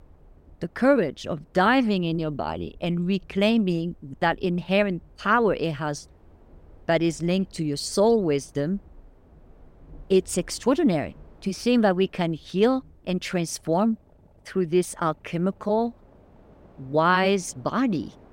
the courage of diving in your body and reclaiming that inherent power it has that is linked to your soul wisdom, it's extraordinary to think that we can heal and transform through this alchemical, wise body.